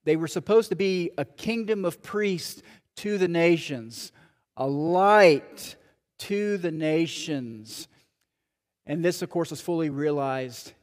They were supposed to be a kingdom of priests to the nations, a light to the nations. And this, of course, was fully realized